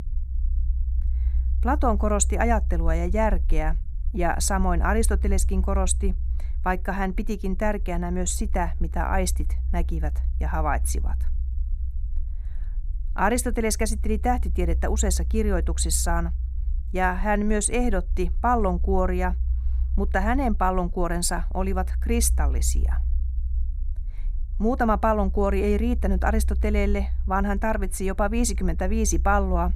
Platon korosti ajattelua ja järkeä, ja samoin Aristoteleskin korosti, vaikka hän pitikin tärkeänä myös sitä, mitä aistit näkivät ja havaitsivat. Aristoteles käsitteli tähtitiedettä useissa kirjoituksissaan, ja hän myös ehdotti pallonkuoria, mutta hänen pallonkuorensa olivat kristallisia. Muutama pallonkuori ei riittänyt Aristoteleelle, vaan hän tarvitsi jopa 55 palloa